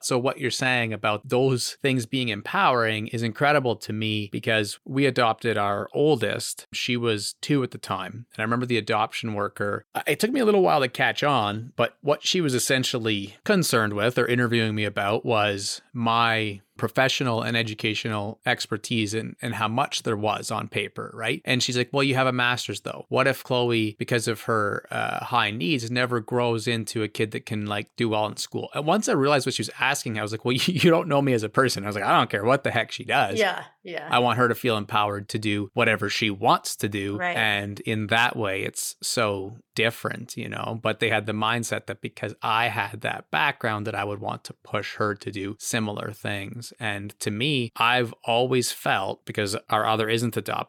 So, what you're saying about those things being empowering is incredible to me because we adopted our oldest. She was two at the time. And I remember the adoption worker, it took me a little while to catch on, but what she was essentially concerned with or interviewing me about was my. Professional and educational expertise, and how much there was on paper, right? And she's like, "Well, you have a master's, though. What if Chloe, because of her uh, high needs, never grows into a kid that can like do well in school?" And once I realized what she was asking, I was like, "Well, you don't know me as a person." I was like, "I don't care what the heck she does. Yeah, yeah. I want her to feel empowered to do whatever she wants to do. Right. And in that way, it's so different, you know. But they had the mindset that because I had that background, that I would want to push her to do similar things." and to me i've always felt because our other isn't